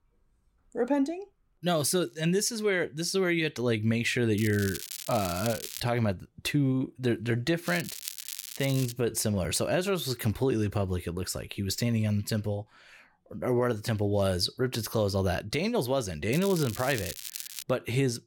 repenting? No, so and this is where this is where you have to like make sure that you're uh, talking about two they're, they're different things but similar. So Ezra's was completely public it looks like. He was standing on the temple or where the temple was, ripped his clothes, all that. Daniel's wasn't. Daniel was in private, but his